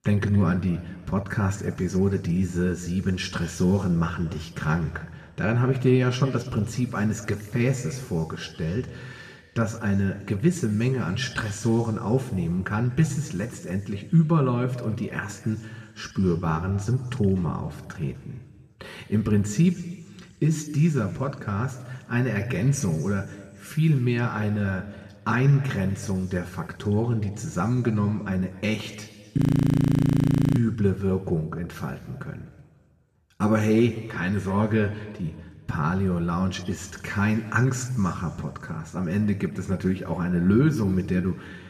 Denke nur an die Podcast-Episode, diese sieben Stressoren machen dich krank. Darin habe ich dir ja schon das Prinzip eines Gefäßes vorgestellt, das eine gewisse Menge an Stressoren aufnehmen kann, bis es letztendlich überläuft und die ersten spürbaren Symptome auftreten. Im Prinzip ist dieser Podcast eine Ergänzung oder vielmehr eine Eingrenzung der Faktoren, die zusammengenommen eine echt Üble Wirkung entfalten können. Aber hey, keine Sorge, die Paleo Lounge ist kein Angstmacher-Podcast. Am Ende gibt es natürlich auch eine Lösung, mit der du